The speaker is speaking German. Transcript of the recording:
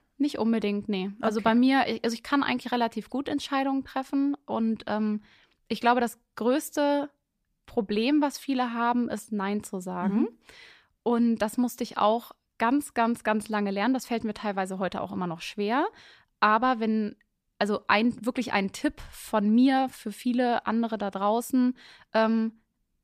Nicht unbedingt, nee. Okay. Also bei mir, also ich kann eigentlich relativ gut Entscheidungen treffen. Und ähm, ich glaube, das größte Problem, was viele haben, ist Nein zu sagen. Mhm. Und das musste ich auch ganz, ganz, ganz lange lernen. Das fällt mir teilweise heute auch immer noch schwer. Aber wenn, also ein wirklich ein Tipp von mir für viele andere da draußen. Ähm,